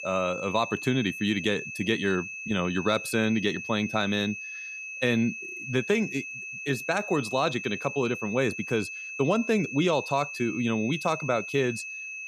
of opportunity for you to get, to get your, you know, your reps in, to get your playing time in. And the thing is, backwards logic in a couple of different ways, because the one thing that we all talk to, you know, when we talk about kids,